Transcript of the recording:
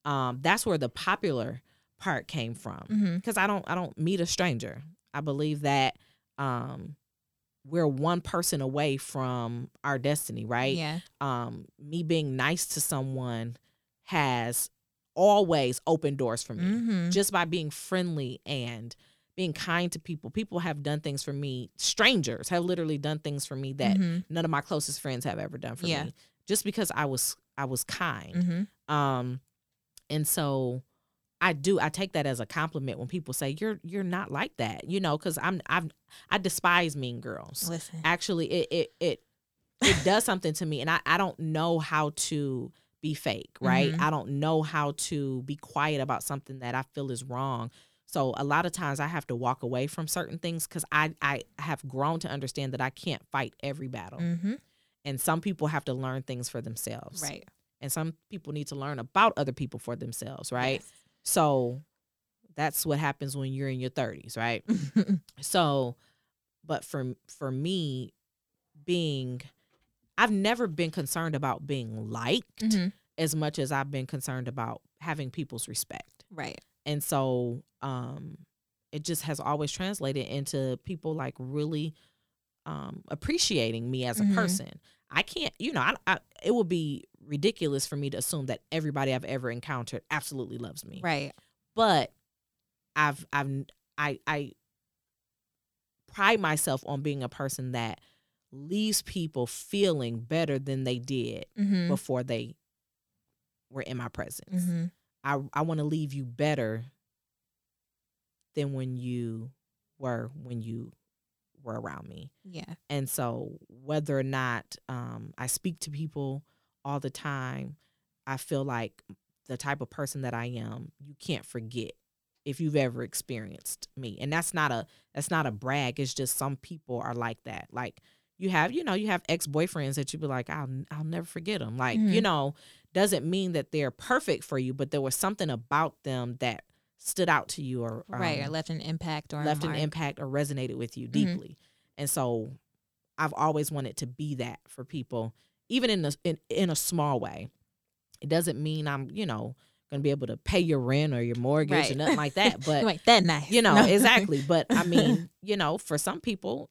that's where the popular part came from mm-hmm. cuz i don't i don't meet a stranger i believe that um we're one person away from our destiny right yeah. um me being nice to someone has always opened doors for me mm-hmm. just by being friendly and being kind to people. People have done things for me. Strangers have literally done things for me that mm-hmm. none of my closest friends have ever done for yeah. me just because I was I was kind. Mm-hmm. Um and so I do I take that as a compliment when people say you're you're not like that, you know, cuz I'm I I despise mean girls. Listen. Actually, it it it it does something to me and I I don't know how to be fake, right? Mm-hmm. I don't know how to be quiet about something that I feel is wrong. So a lot of times I have to walk away from certain things because I, I have grown to understand that I can't fight every battle, mm-hmm. and some people have to learn things for themselves, right? And some people need to learn about other people for themselves, right? Yes. So that's what happens when you're in your thirties, right? so, but for for me, being I've never been concerned about being liked mm-hmm. as much as I've been concerned about having people's respect, right? And so. Um, it just has always translated into people like really um, appreciating me as a mm-hmm. person. I can't, you know, I, I, it would be ridiculous for me to assume that everybody I've ever encountered absolutely loves me, right? But I've, I've, I, I pride myself on being a person that leaves people feeling better than they did mm-hmm. before they were in my presence. Mm-hmm. I, I want to leave you better. Than when you were when you were around me, yeah. And so whether or not um, I speak to people all the time, I feel like the type of person that I am, you can't forget if you've ever experienced me. And that's not a that's not a brag. It's just some people are like that. Like you have you know you have ex boyfriends that you would be like I'll I'll never forget them. Like mm-hmm. you know doesn't mean that they're perfect for you, but there was something about them that stood out to you or um, right or left an impact or left an heart. impact or resonated with you deeply mm-hmm. and so i've always wanted to be that for people even in the in, in a small way it doesn't mean i'm you know gonna be able to pay your rent or your mortgage right. or nothing like that but Wait, that nice. you know no. exactly but i mean you know for some people